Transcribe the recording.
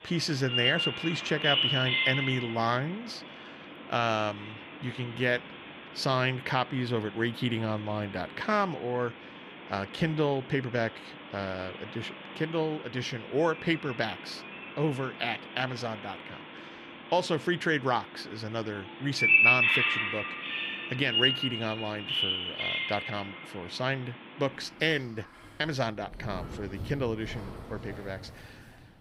pieces in there so please check out behind enemy lines um, you can get signed copies over at RayKeatingOnline.com or uh, kindle paperback uh, edition, kindle edition or paperbacks over at Amazon.com, also Free Trade Rocks is another recent nonfiction book. Again, Ray Keating Online for uh, com for signed books and Amazon.com for the Kindle edition or paperbacks.